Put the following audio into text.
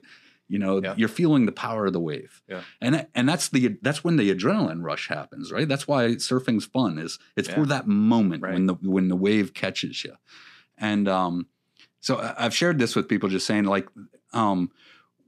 you know, yeah. you're feeling the power of the wave. Yeah. And, and that's the, that's when the adrenaline rush happens, right? That's why surfing's fun is it's yeah. for that moment right. when the, when the wave catches you. And, um, so I've shared this with people just saying like, um,